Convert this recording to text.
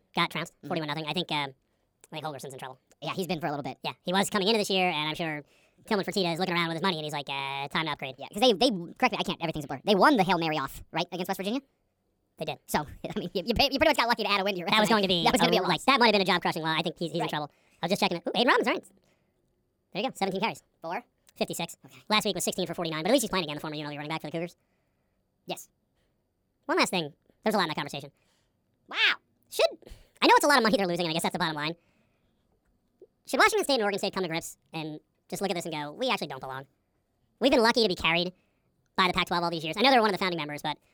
got trounced, forty-one mm-hmm. nothing. I think, um, I think Holgerson's in trouble. Yeah, he's been for a little bit. Yeah, he was coming into this year, and I'm sure Tillman Fertitta is looking around with his money, and he's like, uh, time to upgrade. Yeah, because they, they correct me. I can't. Everything's a blur. They won the Hail Mary off right against West Virginia. They did. So, I mean, you, you you pretty much got lucky to add a win to your resume. That was tonight. going to be that was a, going to be a like, loss. That might have been a job-crushing loss. I think he's he's right. in trouble. I was just checking it. Ooh, Aiden Robbins, all right. There you go. 17 carries. Four. 56. Okay. Last week was 16 for 49, but at least he's playing again. The former UNLV running back for the Cougars. Yes. One last thing. There was a lot in that conversation. Wow. Should... I know it's a lot of money they're losing, and I guess that's the bottom line. Should Washington State and Oregon State come to grips and just look at this and go, we actually don't belong? We've been lucky to be carried by the Pac 12 all these years. I know they're one of the founding members, but